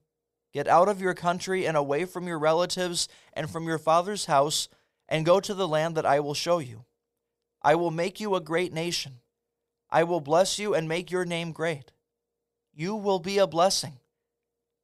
Get out of your country and away from your relatives and from your father's house and go to the land that I will show you. I will make you a great nation. I will bless you and make your name great. You will be a blessing.